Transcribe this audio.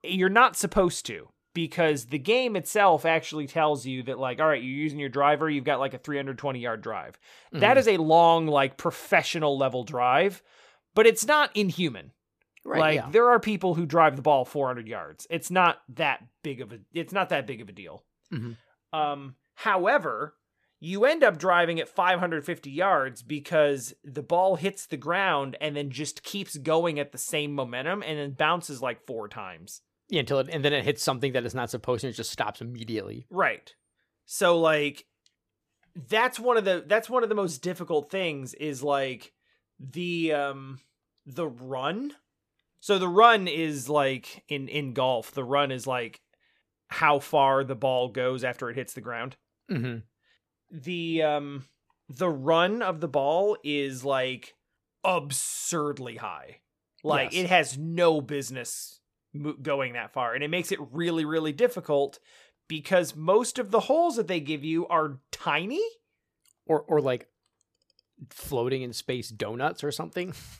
you're not supposed to because the game itself actually tells you that. Like, all right, you're using your driver, you've got like a three hundred twenty yard drive. Mm-hmm. That is a long, like professional level drive, but it's not inhuman. Right, like yeah. there are people who drive the ball four hundred yards. It's not that big of a it's not that big of a deal mm-hmm. um however, you end up driving at five hundred and fifty yards because the ball hits the ground and then just keeps going at the same momentum and then bounces like four times yeah until it and then it hits something that is not supposed to, and it just stops immediately right so like that's one of the that's one of the most difficult things is like the um the run so the run is like in in golf the run is like how far the ball goes after it hits the ground mm-hmm. the um the run of the ball is like absurdly high like yes. it has no business mo- going that far and it makes it really really difficult because most of the holes that they give you are tiny or or like floating in space donuts or something